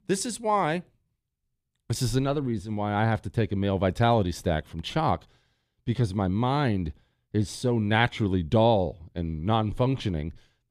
this is why, this is another reason why I have to take a male vitality stack from Chalk because my mind is so naturally dull and non functioning